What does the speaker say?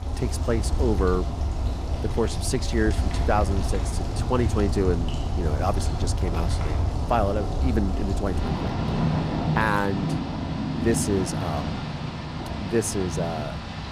takes place over the course of six years from two thousand six to twenty twenty two and. You know it obviously just came out so they file it up even into 2023 and this is um this is uh